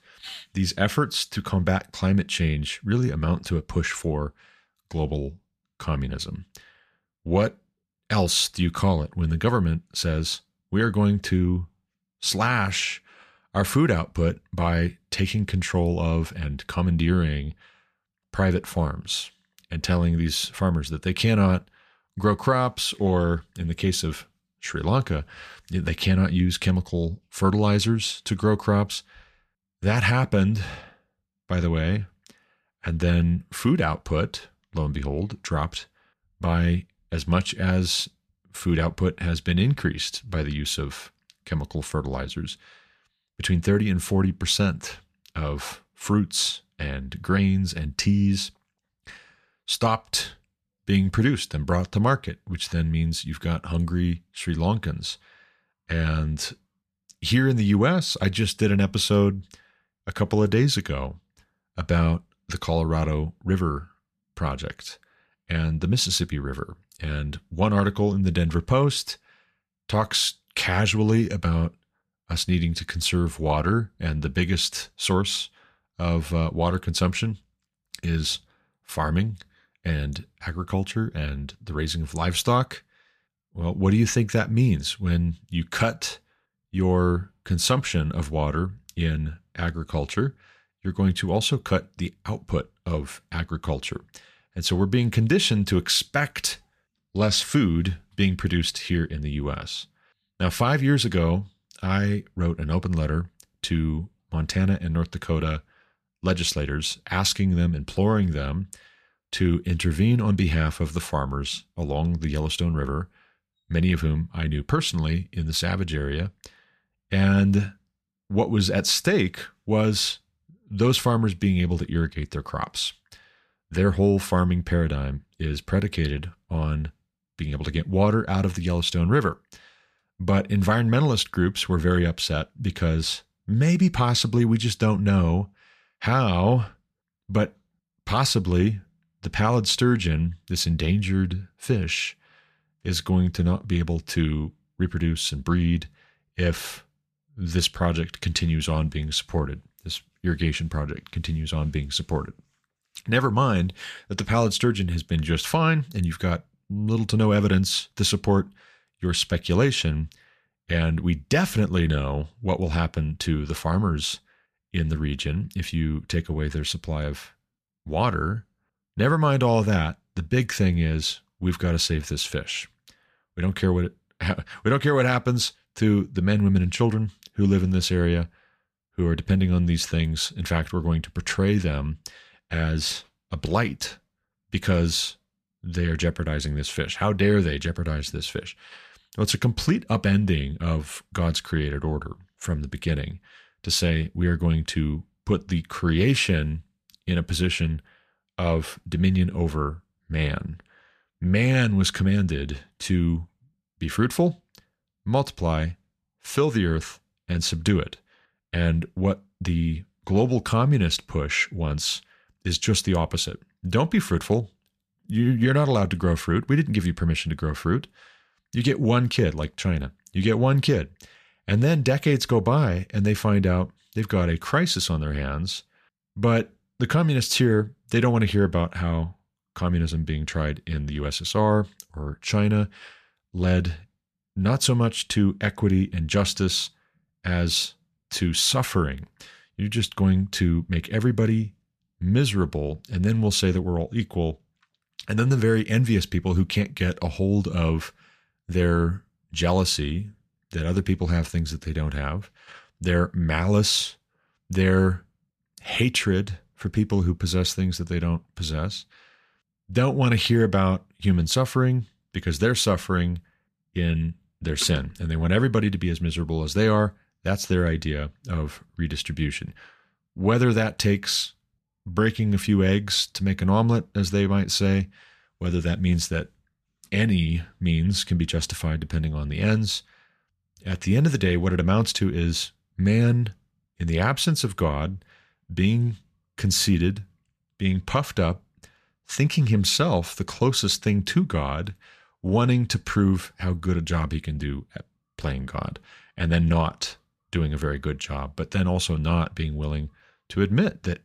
these efforts to combat climate change really amount to a push for global communism. What else do you call it when the government says we are going to slash our food output by taking control of and commandeering private farms and telling these farmers that they cannot? Grow crops, or in the case of Sri Lanka, they cannot use chemical fertilizers to grow crops. That happened, by the way. And then food output, lo and behold, dropped by as much as food output has been increased by the use of chemical fertilizers. Between 30 and 40% of fruits and grains and teas stopped. Being produced and brought to market, which then means you've got hungry Sri Lankans. And here in the US, I just did an episode a couple of days ago about the Colorado River Project and the Mississippi River. And one article in the Denver Post talks casually about us needing to conserve water. And the biggest source of uh, water consumption is farming. And agriculture and the raising of livestock. Well, what do you think that means? When you cut your consumption of water in agriculture, you're going to also cut the output of agriculture. And so we're being conditioned to expect less food being produced here in the US. Now, five years ago, I wrote an open letter to Montana and North Dakota legislators, asking them, imploring them. To intervene on behalf of the farmers along the Yellowstone River, many of whom I knew personally in the Savage area. And what was at stake was those farmers being able to irrigate their crops. Their whole farming paradigm is predicated on being able to get water out of the Yellowstone River. But environmentalist groups were very upset because maybe, possibly, we just don't know how, but possibly. The pallid sturgeon, this endangered fish, is going to not be able to reproduce and breed if this project continues on being supported, this irrigation project continues on being supported. Never mind that the pallid sturgeon has been just fine, and you've got little to no evidence to support your speculation. And we definitely know what will happen to the farmers in the region if you take away their supply of water. Never mind all that the big thing is we've got to save this fish. We don't care what it ha- we don't care what happens to the men, women and children who live in this area who are depending on these things in fact we're going to portray them as a blight because they're jeopardizing this fish. How dare they jeopardize this fish? Well, it's a complete upending of God's created order from the beginning to say we are going to put the creation in a position of dominion over man. Man was commanded to be fruitful, multiply, fill the earth, and subdue it. And what the global communist push wants is just the opposite don't be fruitful. You're not allowed to grow fruit. We didn't give you permission to grow fruit. You get one kid, like China. You get one kid. And then decades go by and they find out they've got a crisis on their hands. But the communists here, they don't want to hear about how communism being tried in the USSR or China led not so much to equity and justice as to suffering. You're just going to make everybody miserable, and then we'll say that we're all equal. And then the very envious people who can't get a hold of their jealousy that other people have things that they don't have, their malice, their hatred. For people who possess things that they don't possess, don't want to hear about human suffering because they're suffering in their sin and they want everybody to be as miserable as they are. That's their idea of redistribution. Whether that takes breaking a few eggs to make an omelet, as they might say, whether that means that any means can be justified depending on the ends, at the end of the day, what it amounts to is man in the absence of God being. Conceited, being puffed up, thinking himself the closest thing to God, wanting to prove how good a job he can do at playing God, and then not doing a very good job, but then also not being willing to admit that